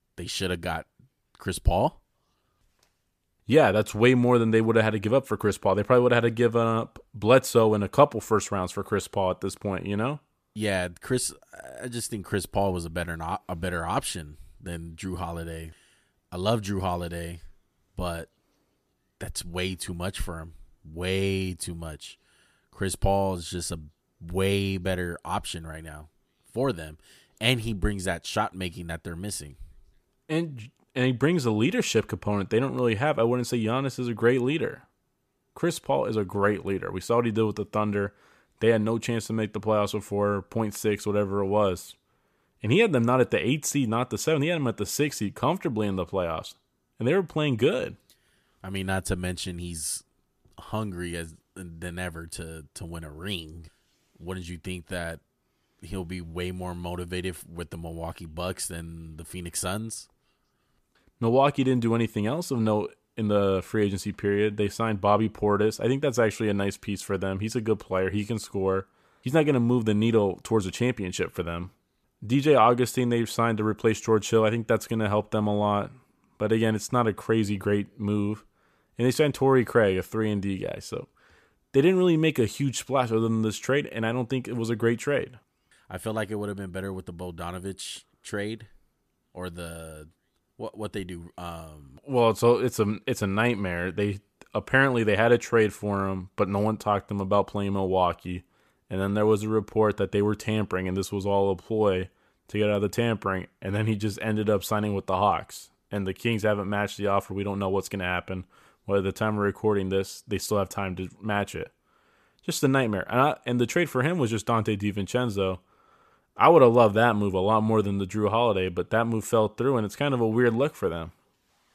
they should have got Chris Paul? Yeah, that's way more than they would have had to give up for Chris Paul. They probably would have had to give up Bledsoe in a couple first rounds for Chris Paul at this point, you know? Yeah, Chris. I just think Chris Paul was a better not a better option than Drew Holiday. I love Drew Holiday, but that's way too much for him. Way too much. Chris Paul is just a way better option right now for them, and he brings that shot making that they're missing. And and he brings a leadership component they don't really have. I wouldn't say Giannis is a great leader. Chris Paul is a great leader. We saw what he did with the Thunder. They had no chance to make the playoffs before 0.6, whatever it was. And he had them not at the eight seed, not the seven. He had them at the six seed comfortably in the playoffs. And they were playing good. I mean, not to mention he's hungry as than ever to to win a ring. What not you think that he'll be way more motivated with the Milwaukee Bucks than the Phoenix Suns? Milwaukee didn't do anything else of note. In the free agency period. They signed Bobby Portis. I think that's actually a nice piece for them. He's a good player. He can score. He's not going to move the needle towards a championship for them. DJ Augustine, they've signed to replace George Hill. I think that's gonna help them a lot. But again, it's not a crazy great move. And they signed Tory Craig, a three and D guy. So they didn't really make a huge splash other than this trade, and I don't think it was a great trade. I feel like it would have been better with the Bodanovich trade or the what they do? Um. Well, so it's a it's a nightmare. They apparently they had a trade for him, but no one talked to him about playing Milwaukee. And then there was a report that they were tampering, and this was all a ploy to get out of the tampering. And then he just ended up signing with the Hawks. And the Kings haven't matched the offer. We don't know what's going to happen. By well, the time we're recording this, they still have time to match it. Just a nightmare. And I, and the trade for him was just Dante Divincenzo. I would have loved that move a lot more than the Drew Holiday, but that move fell through and it's kind of a weird look for them.